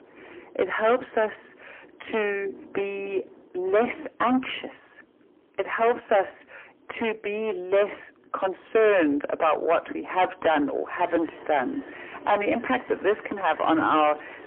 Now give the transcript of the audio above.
it helps us to be less anxious it helps us to be less concerned about what we have done or haven't done and the impact that this can have on our